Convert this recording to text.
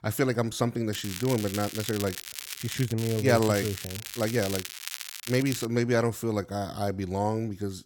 I, I feel like I'm something that she's doing, but not necessarily like she's choosing me. Over yeah, the like, like yeah, like maybe so. Maybe I don't feel like I, I belong because